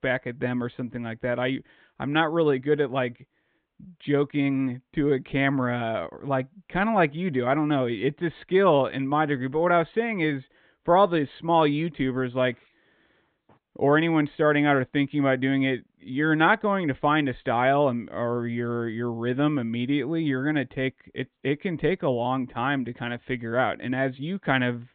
back at them or something like that. I I'm not really good at like joking to a camera or like kinda like you do. I don't know. It's a skill in my degree. But what I was saying is for all the small YouTubers like or anyone starting out or thinking about doing it, you're not going to find a style or your your rhythm immediately. You're gonna take it it can take a long time to kind of figure out. And as you kind of